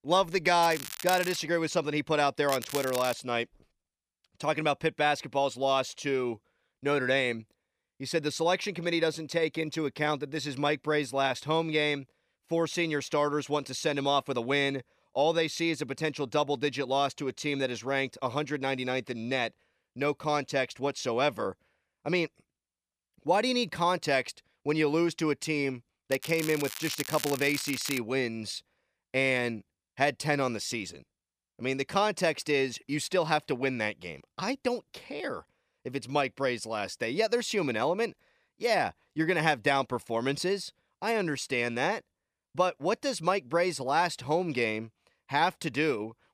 love the guy. Got to disagree with something he put out there on Twitter last night, talking about Pitt basketball's loss to Notre Dame. He said the selection committee doesn't take into account that this is Mike Bray's last home game. Four senior starters want to send him off with a win. All they see is a potential double digit loss to a team that is ranked 199th in net. No context whatsoever. I mean, why do you need context when you lose to a team that came in with just a couple of ACC wins? And had 10 on the season. I mean, the context is you still have to win that game. I don't care if it's Mike Bray's last day. Yeah, there's human element. Yeah, you're going to have down performances. I understand that. But what does Mike Bray's last home game have to do